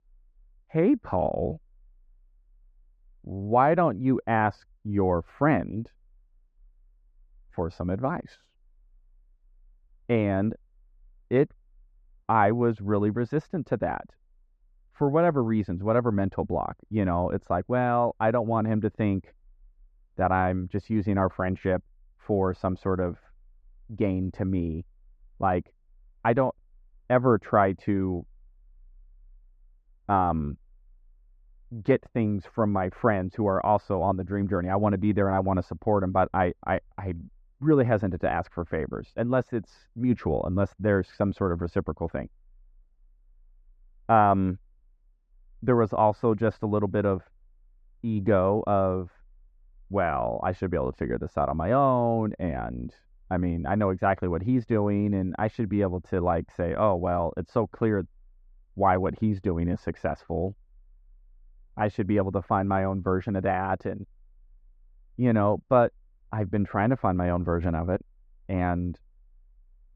hey, Paul, why don't you ask your friend for some advice? And it, I was really resistant to that for whatever reasons, whatever mental block, you know, it's like, well, I don't want him to think that I'm just using our friendship for some sort of gain to me. Like, I don't ever try to um get things from my friends who are also on the dream journey. I want to be there and I want to support them, but I I I really hesitate to ask for favors unless it's mutual, unless there's some sort of reciprocal thing. Um there was also just a little bit of ego of well, I should be able to figure this out on my own and I mean, I know exactly what he's doing, and I should be able to like say, oh, well, it's so clear why what he's doing is successful. I should be able to find my own version of that. And, you know, but I've been trying to find my own version of it, and